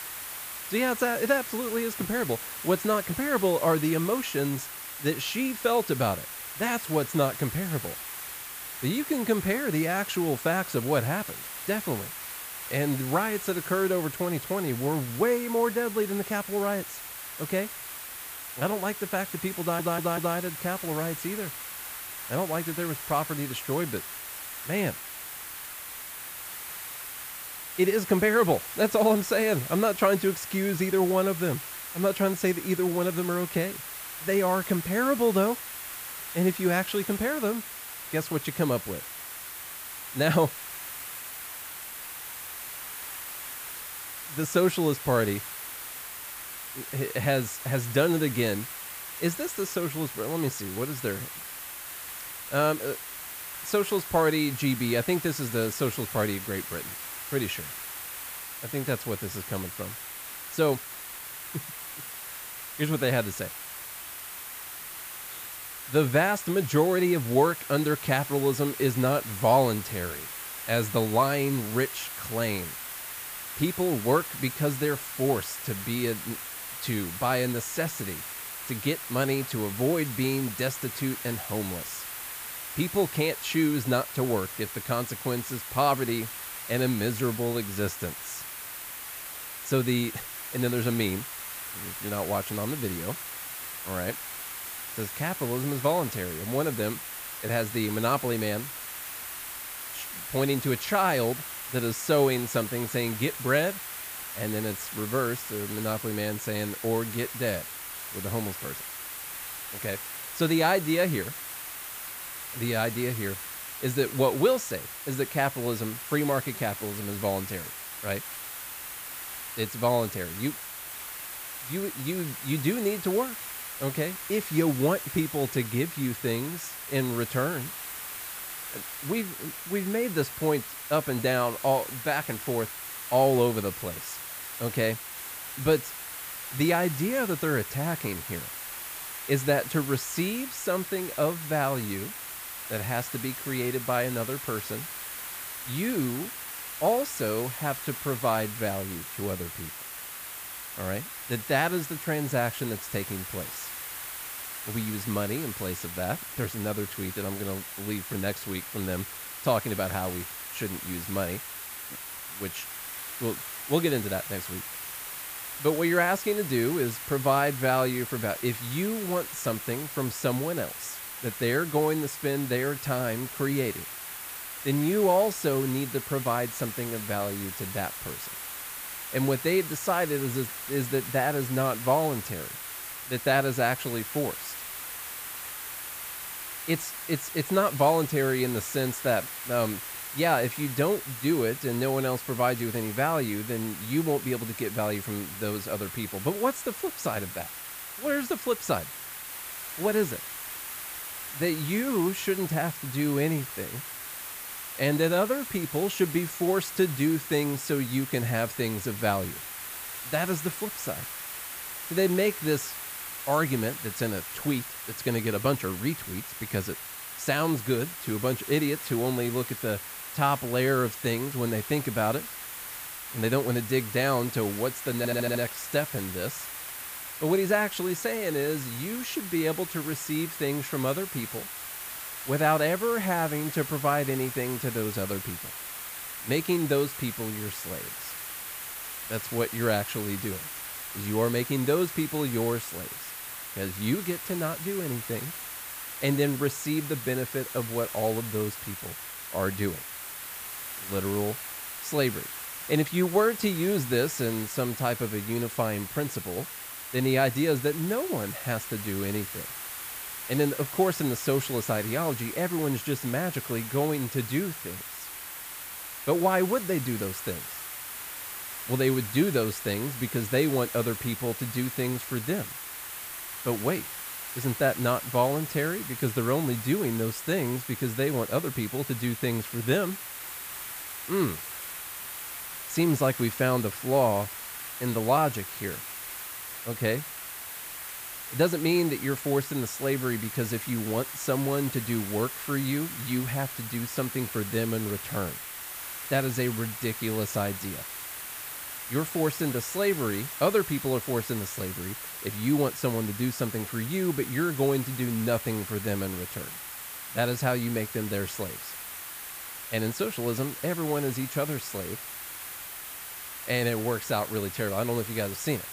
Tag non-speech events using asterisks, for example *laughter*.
So, yeah, it's a, it absolutely is comparable. What's not comparable are the emotions that she felt about it. That's what's not comparable. But you can compare the actual facts of what happened, definitely. And the riots that occurred over 2020 were way more deadly than the Capitol riots. Okay. I don't like the fact that people died at the capital riots either. I don't like that there was property destroyed, but man, it is comparable. That's all I'm saying. I'm not trying to excuse either one of them. I'm not trying to say that either one of them are okay. They are comparable, though. And if you actually compare them, guess what you come up with? Now, *laughs* the Socialist Party has, has done it again is this the socialist let me see what is there um, socialist party gb i think this is the socialist party of great britain pretty sure i think that's what this is coming from so *laughs* here's what they had to say the vast majority of work under capitalism is not voluntary as the lying rich claim people work because they're forced to be a, to by a necessity to get money to avoid being destitute and homeless. People can't choose not to work if the consequence is poverty and a miserable existence. So the, and then there's a meme, if you're not watching on the video, all right? It says capitalism is voluntary. And one of them, it has the Monopoly man pointing to a child that is sewing something saying, get bread. And then it's reversed, the Monopoly man saying, or get dead. With a homeless person. Okay. So the idea here, the idea here is that what we'll say is that capitalism, free market capitalism is voluntary, right? It's voluntary. You you you you do need to work, okay, if you want people to give you things in return. We've we've made this point up and down, all back and forth, all over the place. Okay. But the idea that they're attacking here is that to receive something of value that has to be created by another person you also have to provide value to other people all right that that is the transaction that's taking place we use money in place of that there's another tweet that I'm going to leave for next week from them talking about how we shouldn't use money which we'll we'll get into that next week but what you're asking to do is provide value for value. If you want something from someone else that they're going to spend their time creating, then you also need to provide something of value to that person. And what they've decided is, is, is that that is not voluntary, that that is actually forced. It's it's it's not voluntary in the sense that. Um, yeah, if you don't do it and no one else provides you with any value, then you won't be able to get value from those other people. But what's the flip side of that? Where's the flip side? What is it? That you shouldn't have to do anything and that other people should be forced to do things so you can have things of value. That is the flip side. So they make this argument that's in a tweet that's going to get a bunch of retweets because it sounds good to a bunch of idiots who only look at the top layer of things when they think about it and they don't want to dig down to what's the next step in this but what he's actually saying is you should be able to receive things from other people without ever having to provide anything to those other people making those people your slaves that's what you're actually doing is you are making those people your slaves cuz you get to not do anything and then receive the benefit of what all of those people are doing Literal slavery. And if you were to use this in some type of a unifying principle, then the idea is that no one has to do anything. And then, of course, in the socialist ideology, everyone's just magically going to do things. But why would they do those things? Well, they would do those things because they want other people to do things for them. But wait, isn't that not voluntary? Because they're only doing those things because they want other people to do things for them. Hmm. Seems like we found a flaw in the logic here. Okay. It doesn't mean that you're forced into slavery because if you want someone to do work for you, you have to do something for them in return. That is a ridiculous idea. You're forced into slavery. Other people are forced into slavery if you want someone to do something for you, but you're going to do nothing for them in return. That is how you make them their slaves. And in socialism, everyone is each other's slave. And it works out really terrible. I don't know if you guys have seen it.